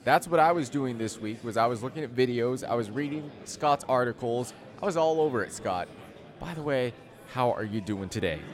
That's what I was doing this week. Was I was looking at videos, I was reading Scott's articles, I was all over it, Scott. By the way, how are you doing today?